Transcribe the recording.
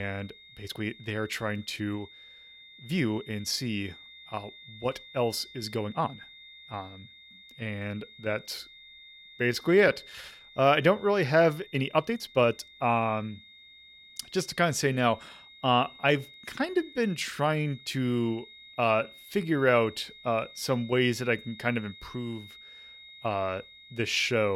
basically they're trying to view and see uh what else is going on. Um, and that's basically it. Uh, I don't really have any updates, but um just to kind of say now, uh, I've kind of been trying to uh, figure out uh, some ways that I can kind of improve uh, this